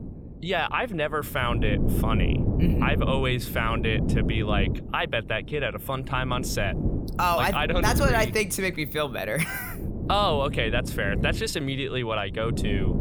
Yeah, I've never found it funny. Mm-hmm. I've always found it to be like, I bet that kid had a fun time on set. Oh, like, I, th- I do that's agree. what I think to make me feel better, oh, okay. that's fair. That's just immediately what I go to